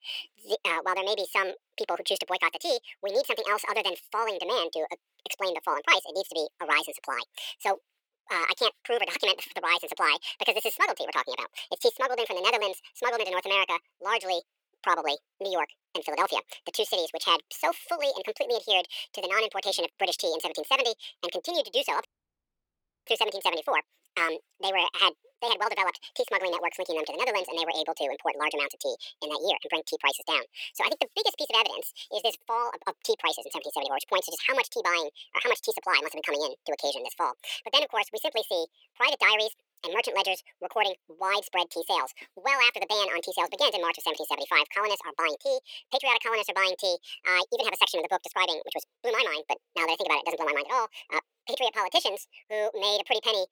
The, uh, while there may be some people who choose to boycott the tea, we need something else other than falling demand to uh, explain the fall in price. It needs to be a rise in supply. So uh, I can't prove or document the, the rise in supply because this is smuggled tea we're talking about. It's tea smuggled in from the Netherlands, smuggled into North America. Largely, probably New York and Philadelphia, the two cities which had so fully and completely adhered to the non importation of British tea in 1770 and continued to do so up through 1774. Um, they, were, had, they had well developed tea smuggling networks linking them to the Netherlands, and they were able to import large amounts of tea in that year and bring tea prices down. So, I think the biggest piece of evidence is this fall of, of tea prices in 1774, which points to just how much tea buying or how much tea supply must have been coming in to occasion this fall. But then, of course, we simply see private diaries and merchant ledgers recording widespread tea sales. Well, after the ban on tea sales begins in March of 1775, colonists are buying tea. Patriotic colonists are buying tea. I even have a section in the book describing, which was blew my mind. But now that I think about it, it doesn't blow my mind at all. Uh, patriot politicians who made a pretty penny